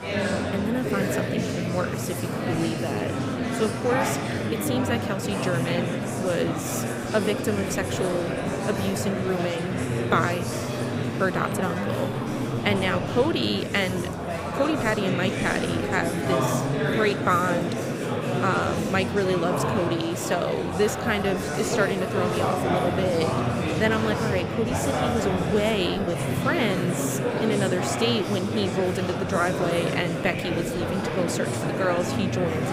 And then I find something even worse, if you could believe that. So of course, it seems that Kelsey German was a victim of sexual abuse and grooming by her adopted uncle. And now Cody and Cody Patty and Mike Patty have this great bond. Um, Mike really loves Cody. So this kind of is starting to throw me off a little bit. Then I'm like, all right, Cody said he was away with friends in another state when he rolled into the driveway and Becky was leaving to go search for the girls. He joins.